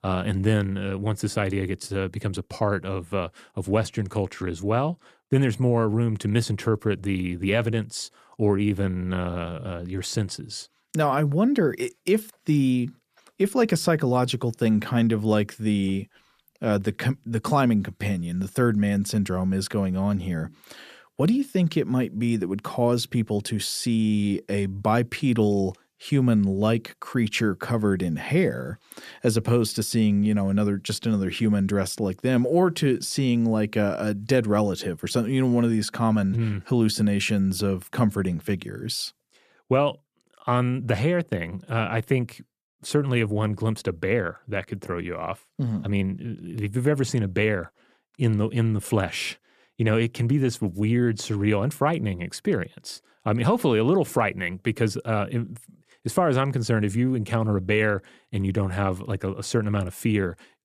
and then uh, once this idea gets uh, becomes a part of uh, of Western culture as well, then there's more room to misinterpret the the evidence or even uh, uh, your senses now, I wonder if the if like a psychological thing kind of like the, uh, the com- the climbing companion, the third man syndrome is going on here. What do you think it might be that would cause people to see a bipedal human like creature covered in hair, as opposed to seeing you know another just another human dressed like them, or to seeing like a, a dead relative or something, you know, one of these common hmm. hallucinations of comforting figures. Well, on the hair thing, uh, I think. Certainly, have one glimpsed a bear that could throw you off. Mm-hmm. I mean, if you've ever seen a bear in the in the flesh, you know it can be this weird, surreal, and frightening experience. I mean, hopefully, a little frightening because, uh, if, as far as I'm concerned, if you encounter a bear and you don't have like a, a certain amount of fear,